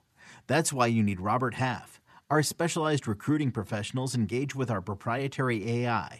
That's why you need Robert Half. Our specialized recruiting professionals engage with our proprietary AI